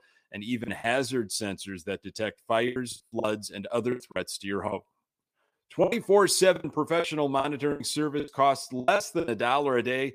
and even hazard sensors that detect fires, floods, and other threats to your home. 24/7 professional monitoring service costs less than a dollar a day,